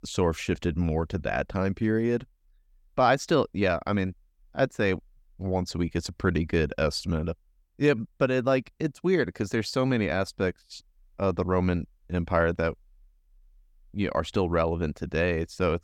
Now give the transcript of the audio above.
sort of shifted more to that time period. But I still, yeah, I mean, I'd say once a week is a pretty good estimate. Of, yeah, but it like it's weird because there's so many aspects of the Roman Empire that. Are still relevant today. So